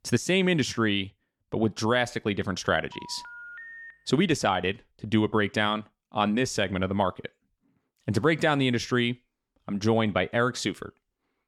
it's the same industry but with drastically different strategies so we decided to do a breakdown on this segment of the market and to break down the industry i'm joined by eric sufert